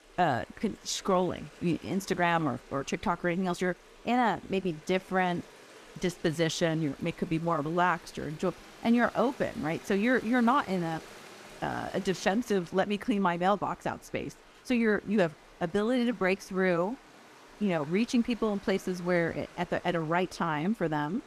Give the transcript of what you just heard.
scrolling Instagram or, or TikTok or anything else, you're in a maybe different disposition. you it could be more relaxed. You're and you're open, right? So you're you're not in a uh, a defensive. Let me clean my mailbox out space. So you're you have ability to break through. You know, reaching people in places where it, at the at a right time for them,